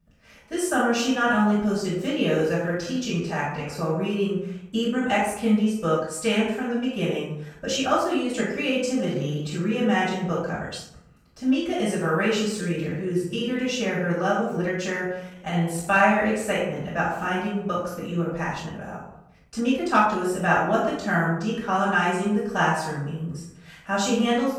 This summer, she not only posted videos of her teaching tactics while reading Ibram X. Kendi's book, Stamped from the Beginning, but she also used her creativity to reimagine book covers. Tamika is a voracious reader who's eager to share her love of literature and inspire excitement about finding books that you are passionate about. Tamika talked to us about what the term decolonizing the classroom means, how she handles